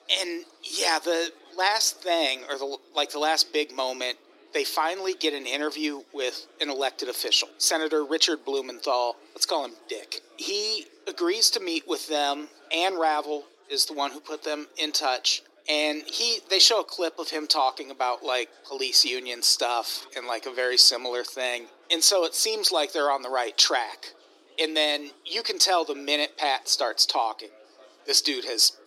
and yeah the last thing or the like the last big moment they finally get an interview with an elected official, Senator Richard Blumenthal. Let's call him Dick. He agrees to meet with them. Ann Ravel is the one who put them in touch. And he they show a clip of him talking about like police union stuff and like a very similar thing. And so it seems like they're on the right track. And then you can tell the minute Pat starts talking, this dude has